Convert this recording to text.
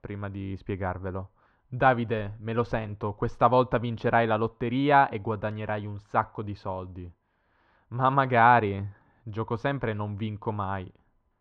prima di spiegarvelo. Davide, me lo sento, questa volta vincerai la lotteria e guadagnerai un sacco di soldi. Ma magari... gioco sempre e non vinco mai.